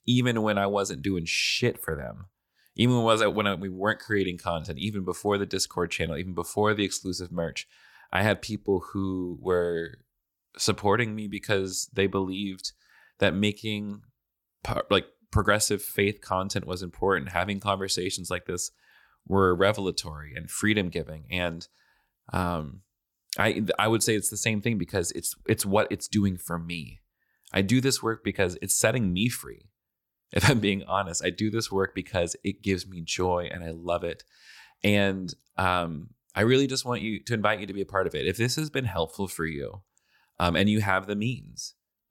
even when I wasn't doing shit for them, even when was I, when I, we weren't creating content, even before the Discord channel, even before the exclusive merch. I had people who were supporting me because they believed that making like progressive faith content was important. Having conversations like this were revelatory and freedom giving. And um, I I would say it's the same thing because it's it's what it's doing for me. I do this work because it's setting me free. If I'm being honest, I do this work because it gives me joy and I love it. And um, I really just want you to invite you to be a part of it. If this has been helpful for you, um, and you have the means,